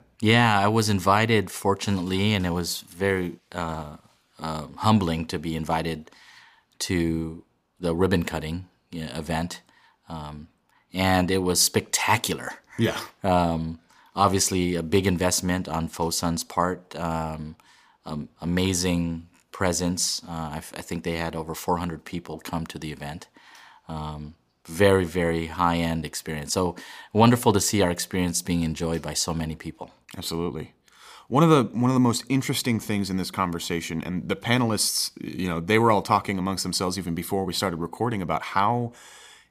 Yeah, I was invited, fortunately, and it was very uh, uh, humbling to be invited to the ribbon cutting event. Um, and it was spectacular. Yeah. Um, obviously, a big investment on Fosun's part, um, um, amazing. Presence. Uh, I think they had over 400 people come to the event. Um, very, very high-end experience. So wonderful to see our experience being enjoyed by so many people. Absolutely. One of the one of the most interesting things in this conversation, and the panelists, you know, they were all talking amongst themselves even before we started recording about how